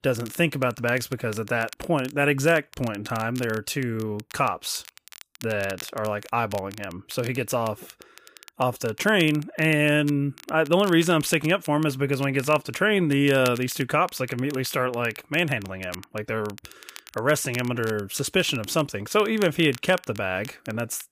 doesn't think about the bags because at that point that exact point in time there are two cops that are like eyeballing him so he gets off off the train and I, the only reason i'm sticking up for him is because when he gets off the train the uh, these two cops like immediately start like manhandling him like they're arresting him under suspicion of something so even if he had kept the bag and that's